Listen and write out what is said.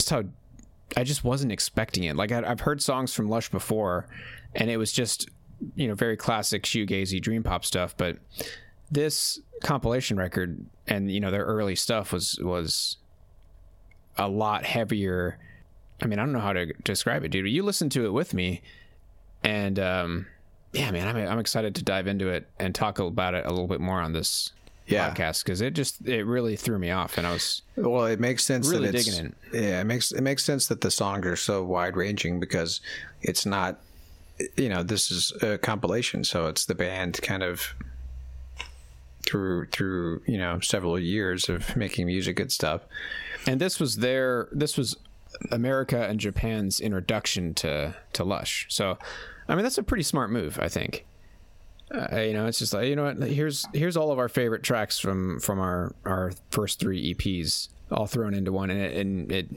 how I just wasn't expecting it. Like I'd, I've heard songs from Lush before, and it was just you know very classic shoegazy dream pop stuff. But this compilation record and you know their early stuff was was a lot heavier. I mean, I don't know how to describe it, dude. But you listened to it with me, and um, yeah, man, I'm I'm excited to dive into it and talk about it a little bit more on this. Yeah. Podcast because it just it really threw me off and I was well it makes sense really that it's, it. yeah it makes it makes sense that the songs are so wide ranging because it's not you know this is a compilation so it's the band kind of through through you know several years of making music and stuff and this was their this was America and Japan's introduction to to Lush so I mean that's a pretty smart move I think. Uh, you know it's just like you know what here's here's all of our favorite tracks from from our our first three eps all thrown into one and it, and it